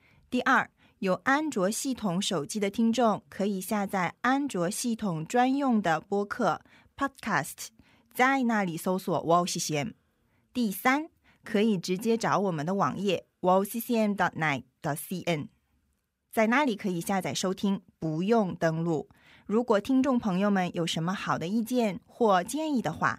。第二。有安卓系统手机的听众可以下载安卓系统专用的播客 Podcast，在那里搜索 Wall C C M。第三，可以直接找我们的网页 Wall C C M d net t C N，在那里可以下载收听，不用登录。如果听众朋友们有什么好的意见或建议的话